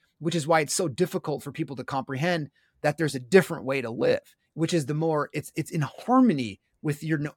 which is why it's so difficult for people to comprehend that there's a different way to live, which is the more it's it's in harmony with your